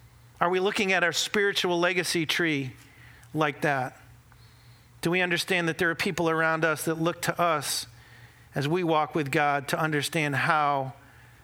Are we looking at our spiritual legacy tree like that? Do we understand that there are people around us that look to us as we walk with God to understand how